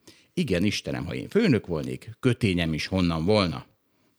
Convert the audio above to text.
Igen, Istenem, ha én főnök volnék, kötényem is honnan volna.